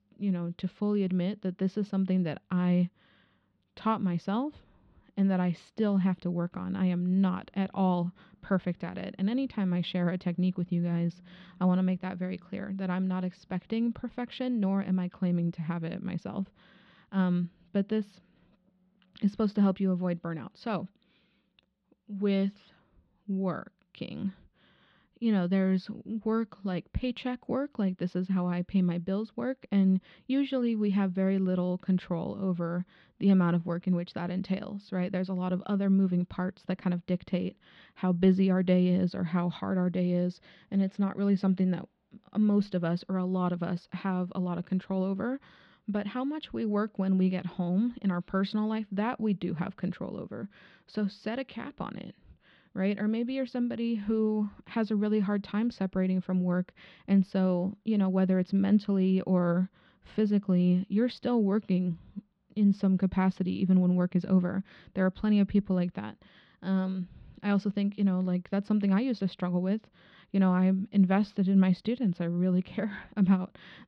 you know, to fully admit that this is something that I taught myself. And that I still have to work on. I am not at all perfect at it. And anytime I share a technique with you guys, I wanna make that very clear that I'm not expecting perfection, nor am I claiming to have it myself. Um, but this is supposed to help you avoid burnout. So, with working, you know, there's work like paycheck work, like this is how I pay my bills work. And usually we have very little control over the amount of work in which that entails, right? There's a lot of other moving parts that kind of dictate how busy our day is or how hard our day is. And it's not really something that most of us or a lot of us have a lot of control over. But how much we work when we get home in our personal life, that we do have control over. So set a cap on it. Right? Or maybe you're somebody who has a really hard time separating from work. And so, you know, whether it's mentally or physically, you're still working in some capacity even when work is over. There are plenty of people like that. Um, I also think, you know, like that's something I used to struggle with. You know, I'm invested in my students. I really care about